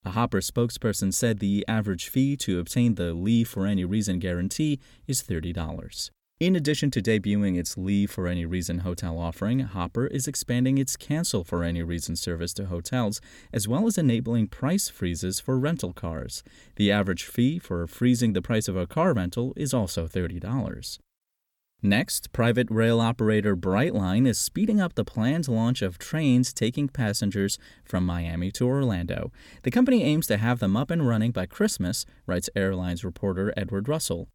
A Hopper spokesperson said the average fee to obtain the Leave for Any Reason guarantee is $30. In addition to debuting its Leave for Any Reason hotel offering, Hopper is expanding its Cancel for Any Reason service to hotels, as well as enabling price freezes for rental cars. The average fee for freezing the price of a car rental is also $30. Next, private rail operator Brightline is speeding up the planned launch of trains taking passengers from Miami to Orlando. The company aims to have them up and running by Christmas, writes airlines reporter Edward Russell.